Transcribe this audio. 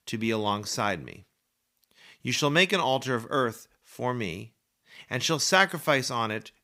to be alongside me. You shall make an altar of earth for me. And shall sacrifice on it